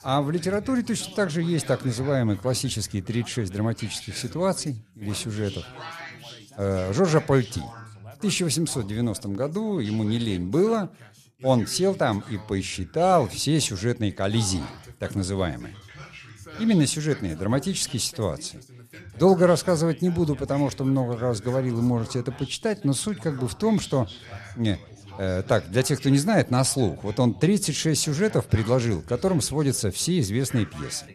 А в литературе точно так же есть так называемые классические 36 драматических ситуаций или сюжетов Жоржа Польти. В 1890 году ему не лень было, он сел там и посчитал все сюжетные коллизии, так называемые. Именно сюжетные драматические ситуации. Долго рассказывать не буду, потому что много раз говорил, и можете это почитать, но суть как бы в том, что, так, для тех, кто не знает, на слух, вот он 36 сюжетов предложил, к которым сводятся все известные пьесы,